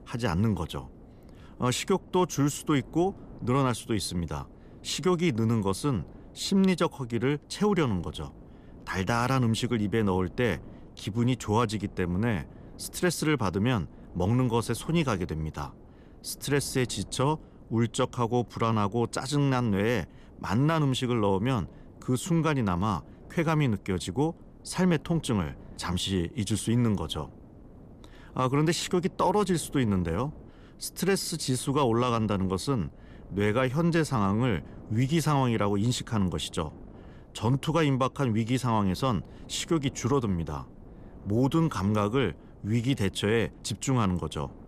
하지 않는 거죠 식욕도 줄 수도 있고 늘어날 수도 있습니다 식욕이 느는 것은 심리적 허기를 채우려는 거죠 달달한 음식을 입에 넣을 때 기분이 좋아지기 때문에 스트레스를 받으면 먹는 것에 손이 가게 됩니다 스트레스에 지쳐 울적하고 불안하고 짜증난 뇌에 맛난 음식을 넣으면 그 순간이 남아 쾌감이 느껴지고 삶의 통증을 잠시 잊을 수 있는 거죠. 아, 그런데 식욕이 떨어질 수도 있는데요. 스트레스 지수가 올라간다는 것은 뇌가 현재 상황을 위기 상황이라고 인식하는 것이죠. 전투가 임박한 위기 상황에선 식욕이 줄어듭니다. 모든 감각을 위기 대처에 집중하는 거죠.